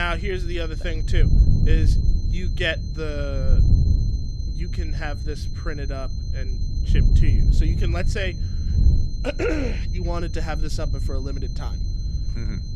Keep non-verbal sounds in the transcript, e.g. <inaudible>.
here's the other bag. thing too is you get the you can have this printed up and shipped to you so you can let's say <clears throat> you wanted to have this up but for a limited time mm-hmm.